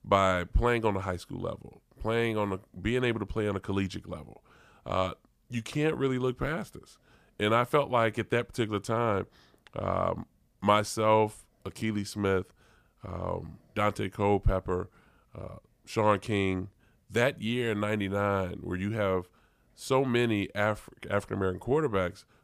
by playing on the high school level, playing on a being able to play on a collegiate level, uh, you can't really look past us. And I felt like at that particular time, um, myself, Akili Smith, um, Dante Culpepper, Pepper, uh, Sean King, that year in '99, where you have so many Afri- African American quarterbacks.